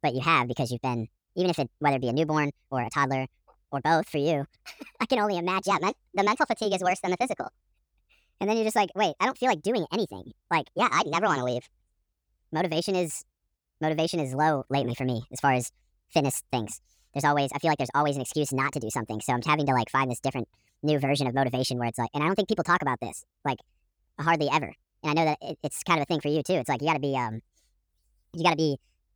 but you have because you've been, even if it whether it be a newborn or a toddler or both for you, I can only imagine Yeah, men, the mental fatigue is worse than the physical. And then you're just like, wait, I don't feel like doing anything. Like Yeah, I'd never want to leave. Motivation is motivation is low lately for me as far as fitness things there's always I feel like there's always an excuse not to do something so I'm having to like find this different new version of motivation where it's like and I don't think people talk about this like hardly ever and I know that it, it's kind of a thing for you too it's like you got to be um you got to be